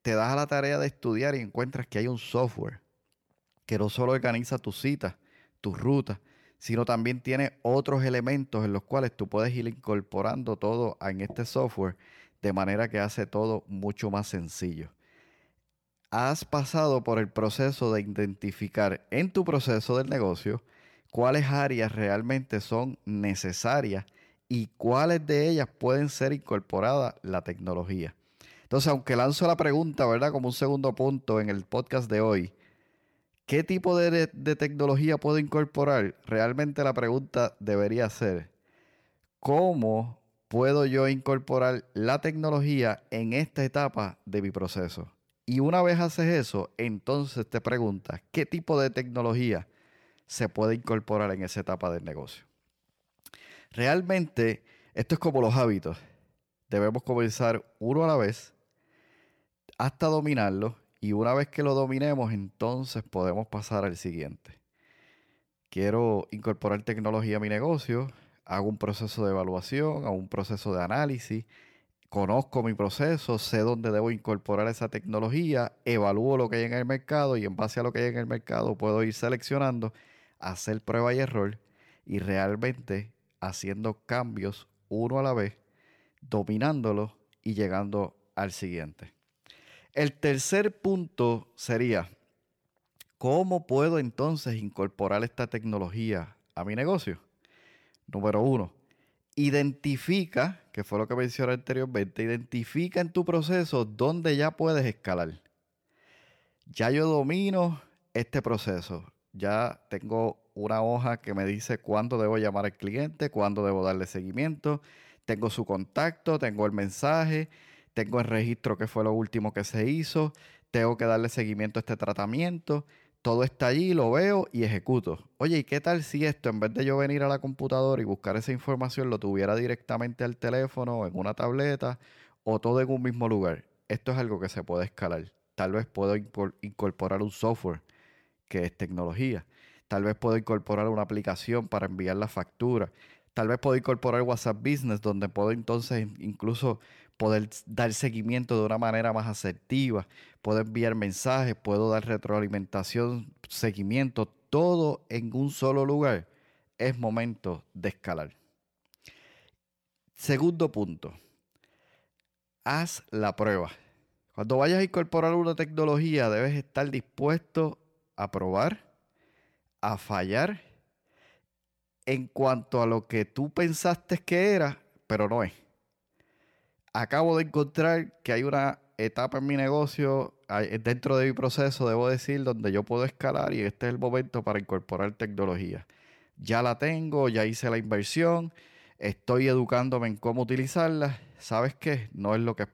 te das a la tarea de estudiar y encuentras que hay un software que no solo organiza tus citas, tus rutas. Sino también tiene otros elementos en los cuales tú puedes ir incorporando todo en este software de manera que hace todo mucho más sencillo. Has pasado por el proceso de identificar en tu proceso del negocio cuáles áreas realmente son necesarias y cuáles de ellas pueden ser incorporadas la tecnología. Entonces, aunque lanzo la pregunta, ¿verdad?, como un segundo punto en el podcast de hoy. ¿Qué tipo de, de tecnología puedo incorporar? Realmente la pregunta debería ser: ¿Cómo puedo yo incorporar la tecnología en esta etapa de mi proceso? Y una vez haces eso, entonces te preguntas: ¿qué tipo de tecnología se puede incorporar en esa etapa del negocio? Realmente, esto es como los hábitos. Debemos comenzar uno a la vez hasta dominarlo. Y una vez que lo dominemos, entonces podemos pasar al siguiente. Quiero incorporar tecnología a mi negocio, hago un proceso de evaluación, hago un proceso de análisis, conozco mi proceso, sé dónde debo incorporar esa tecnología, evalúo lo que hay en el mercado y en base a lo que hay en el mercado puedo ir seleccionando, hacer prueba y error y realmente haciendo cambios uno a la vez, dominándolo y llegando al siguiente. El tercer punto sería: ¿Cómo puedo entonces incorporar esta tecnología a mi negocio? Número uno, identifica, que fue lo que mencioné anteriormente, identifica en tu proceso dónde ya puedes escalar. Ya yo domino este proceso. Ya tengo una hoja que me dice cuándo debo llamar al cliente, cuándo debo darle seguimiento. Tengo su contacto, tengo el mensaje. Tengo el registro que fue lo último que se hizo. Tengo que darle seguimiento a este tratamiento. Todo está allí, lo veo y ejecuto. Oye, ¿y qué tal si esto en vez de yo venir a la computadora y buscar esa información lo tuviera directamente al teléfono o en una tableta o todo en un mismo lugar? Esto es algo que se puede escalar. Tal vez puedo incorporar un software, que es tecnología. Tal vez puedo incorporar una aplicación para enviar la factura. Tal vez puedo incorporar WhatsApp Business, donde puedo entonces incluso poder dar seguimiento de una manera más asertiva, puedo enviar mensajes, puedo dar retroalimentación, seguimiento, todo en un solo lugar. Es momento de escalar. Segundo punto, haz la prueba. Cuando vayas a incorporar una tecnología debes estar dispuesto a probar, a fallar. En cuanto a lo que tú pensaste que era, pero no es. Acabo de encontrar que hay una etapa en mi negocio, dentro de mi proceso, debo decir, donde yo puedo escalar y este es el momento para incorporar tecnología. Ya la tengo, ya hice la inversión, estoy educándome en cómo utilizarla. ¿Sabes qué? No es lo que